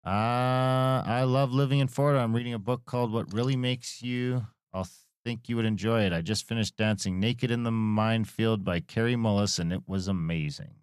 I love living in Florida. I'm reading a book called What Really Makes You i Think you would enjoy it? I just finished dancing naked in the minefield by Carrie Mullis, and it was amazing.